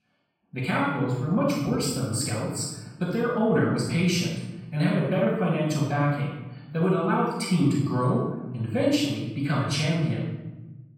The Capitals were much worse than the Scouts, but their owner was patient. And had a better financial backing that would allow the team to grow and eventually become a champion.